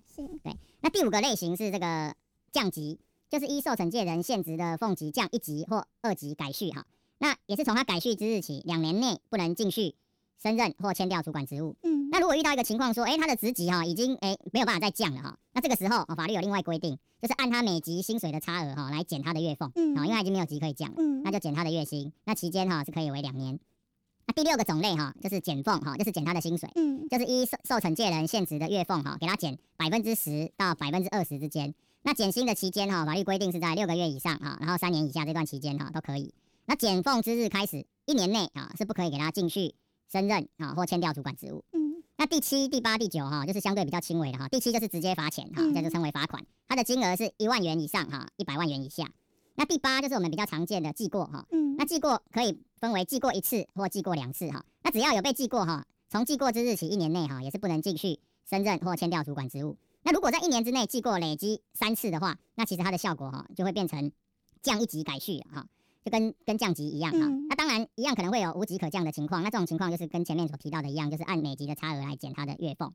、是对。那第五个类型是这个降级。就是一受惩戒人限职的俸级降一级或二级改序哈，那也是从他改序之日起两年内不能晋续升任或迁调主管职务。嗯，那如果遇到一个情况说，哎，他的职级哈已经哎没有办法再降了哈，那这个时候哦，法律有另外规定。就是按他每级薪水的差额哈、哦、来减他的月俸，嗯，哦，因为他已经没有级可以降了，嗯，那就减他的月薪。那期间哈、哦、是可以为两年。那、啊、第六个种类哈就是减俸哈，就是减、哦就是、他的薪水，嗯，就是依受受惩戒人限制的月俸哈、哦、给他减百分之十到百分之二十之间。那减薪的期间，哈，法律规定是在六个月以上，哈，然后三年以下这段期间，哈，都可以。那减俸之日开始一年内，啊，是不可以给他进去升任，啊，或签掉主管职务。嗯。那第七、第八、第九，哈，就是相对比较轻微的，哈。第七就是直接罚钱，哈、嗯，这就称为罚款，它的金额是一万元以上，哈，一百万元以下。那第八就是我们比较常见的记过哈，嗯，那记过可以分为记过一次或记过两次哈。那只要有被记过哈，从记过之日起一年内哈，也是不能继续升任或签调主管职务。那如果在一年之内记过累积三次的话，那其实它的效果哈就会变成降一级改序哈，就跟。跟降级一样、嗯、那当然一样可能会有无级可降的情况，那这种情况就是跟前面所提到的一样，就是按每级的差额来减它的月俸